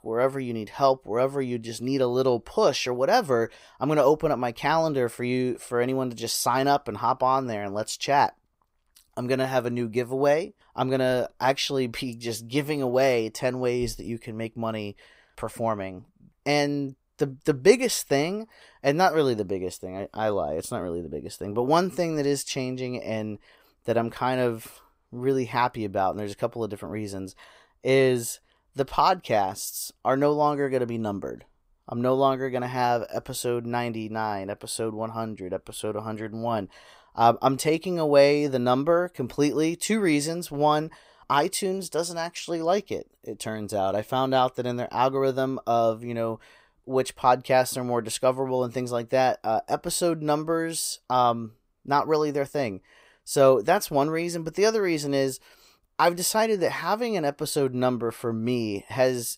wherever you need help, wherever you just need a little push or whatever, I'm gonna open up my calendar for you for anyone to just sign up and hop on there and let's chat. I'm gonna have a new giveaway. I'm gonna actually be just giving away ten ways that you can make money performing. And the the biggest thing and not really the biggest thing, I, I lie, it's not really the biggest thing, but one thing that is changing and that I'm kind of really happy about, and there's a couple of different reasons, is the podcasts are no longer going to be numbered i'm no longer going to have episode 99 episode 100 episode 101 uh, i'm taking away the number completely two reasons one itunes doesn't actually like it it turns out i found out that in their algorithm of you know which podcasts are more discoverable and things like that uh, episode numbers um, not really their thing so that's one reason but the other reason is I've decided that having an episode number for me has,